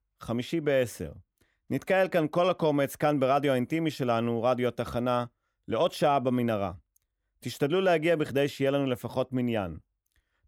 חמישי בעשר. נתקהל כאן כל הקומץ, כאן ברדיו האינטימי שלנו, רדיו התחנה, לעוד שעה במנהרה. תשתדלו להגיע בכדי שיהיה לנו לפחות מניין.